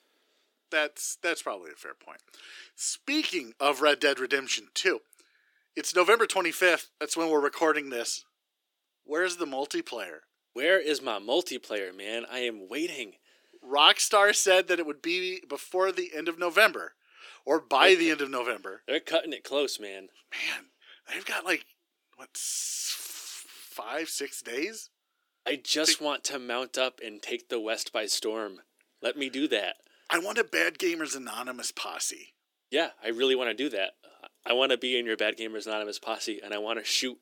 That's, that's probably a fair point. Speaking of Red Dead Redemption 2, it's November 25th. That's when we're recording this. Where's the multiplayer? Where is my multiplayer, man? I am waiting. Rockstar said that it would be before the end of November or by I, the end of November. They're cutting it close, man. Man, I've got like, what, five, six days? I just six. want to mount up and take the West by storm. Let me do that. I want a Bad Gamers Anonymous posse. Yeah, I really want to do that. I want to be in your Bad Gamers Anonymous posse, and I want to shoot